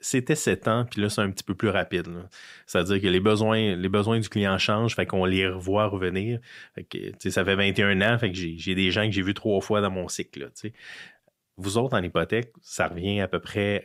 c'était sept ans. Puis là, c'est un petit peu plus rapide. C'est à dire que les besoins les besoins du client changent, fait qu'on les revoit revenir. Fait que, ça fait 21 ans, fait que j'ai, j'ai des gens que j'ai vus trois fois dans mon cycle. Tu sais. Vous autres en hypothèque, ça revient à peu près.